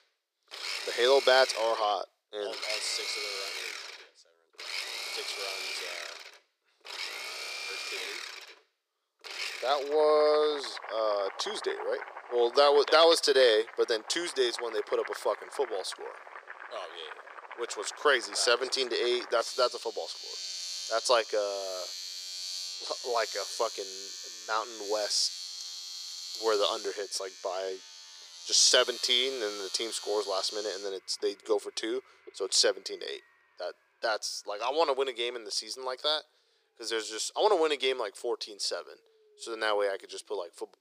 The Halo bats are hot. All, all six of the run or i think we got seven runs but like six runs uh in the first two innings that was uh tuesday right well that was that was today but then tuesdays when they put up a fucking football score oh yeah yeah, yeah. which was crazy that 17 is- to 8 that's that's a football score that's like uh like a fucking mountain west where the under hits like by just 17 and the team scores last minute and then it's they go for two so it's 17-8 that that's like i want to win a game in the season like that cuz there's just i want to win a game like 14-7 so then that way i could just put like fo-